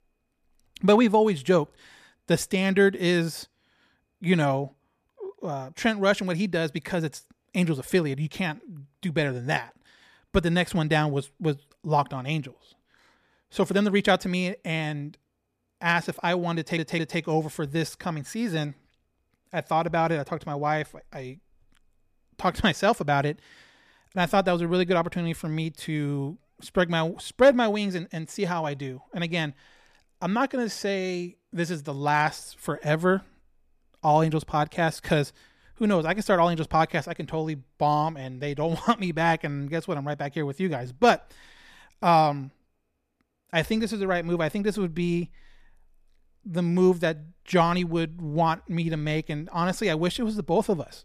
but we've always joked the standard is you know uh, Trent Rush and what he does because it's Angels affiliate, you can't do better than that. But the next one down was was Locked On Angels. So for them to reach out to me and ask if I wanted to take over for this coming season, I thought about it. I talked to my wife. I, I talked to myself about it, and I thought that was a really good opportunity for me to spread my spread my wings and, and see how I do. And again, I'm not going to say this is the last forever All Angels podcast because. Who knows? I can start all angels podcast. I can totally bomb, and they don't want me back. And guess what? I'm right back here with you guys. But um, I think this is the right move. I think this would be the move that Johnny would want me to make. And honestly, I wish it was the both of us.